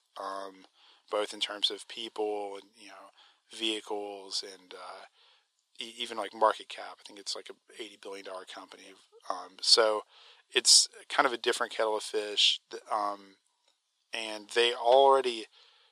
um, both in terms of people and you know vehicles and uh, e- even like market cap. I think it's like a eighty billion dollar company. Um, so it's kind of a different kettle of fish. That, um, and they already,